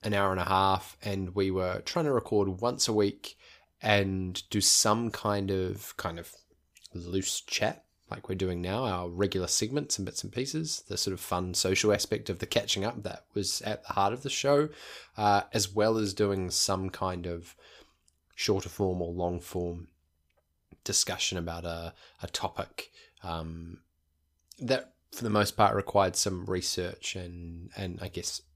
an hour and a half, and we were trying to record once a week and do some kind of kind of loose chat, like we're doing now. Our regular segments and bits and pieces, the sort of fun social aspect of the catching up that was at the heart of the show, uh, as well as doing some kind of shorter form or long form discussion about a a topic um, that. For the most part, required some research and and I guess